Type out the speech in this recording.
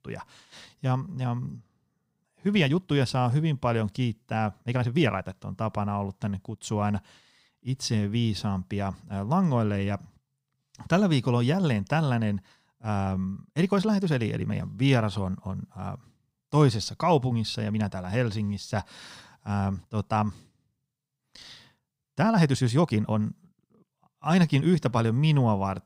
Ja, ja, hyviä juttuja saa hyvin paljon kiittää meikäläisen vieraita, että on tapana ollut tänne kutsua aina itseen viisaampia langoille ja Tällä viikolla on jälleen tällainen ä, erikoislähetys, eli, eli meidän vieras on, on ä, toisessa kaupungissa ja minä täällä Helsingissä. Tota, tämä lähetys, jos jokin on ainakin yhtä paljon minua